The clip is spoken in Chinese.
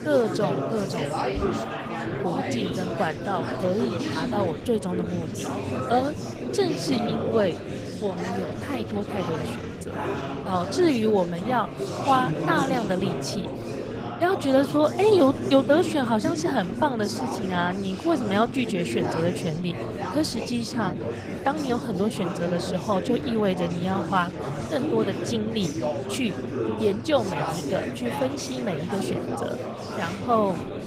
各种各种的途径跟管道可以达到我最终的目的。而正是因为我们有太多太多的选择，导致于我们要花大量的力气。不要觉得说，哎、欸，有有得选，好像是很棒的事情啊！你为什么要拒绝选择的权利？可实际上，当你有很多选择的时候，就意味着你要花更多的精力去研究每一个，去分析每一个选择，然后